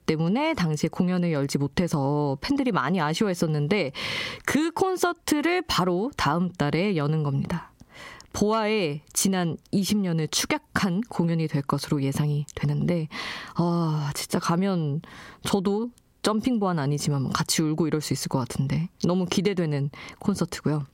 당시에 공연을 열지 못해서 팬들이 많이 아쉬워했었는데 그 콘서트를 바로 다음 달에 여는 겁니다. 보아의 지난 20년을 축약한 공연이 될 것으로 예상이 되는데, 아, 진짜 가면 저도 점핑보안 아니지만 같이 울고 이럴 수 있을 것 같은데. 너무 기대되는 콘서트고요.